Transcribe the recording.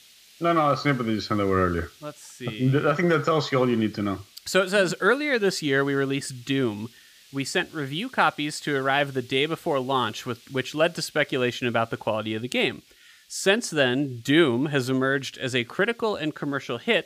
No, no, it's something they just sent over earlier. Let's see. I think that tells you all you need to know. So it says earlier this year we released Doom. We sent review copies to arrive the day before launch, which led to speculation about the quality of the game. Since then, Doom has emerged as a critical and commercial